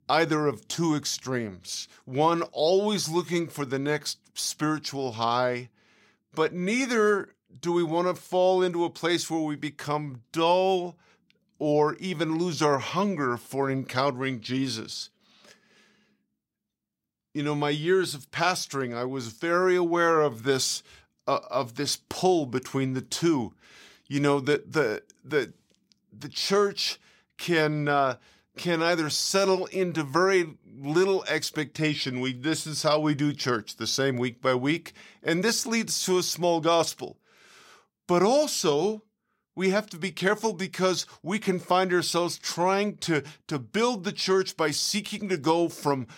either of two extremes one always looking for the next spiritual high but neither do we want to fall into a place where we become dull or even lose our hunger for encountering Jesus you know my years of pastoring i was very aware of this uh, of this pull between the two you know that the the the church can uh, can either settle into very little expectation. We this is how we do church, the same week by week, and this leads to a small gospel. But also, we have to be careful because we can find ourselves trying to to build the church by seeking to go from,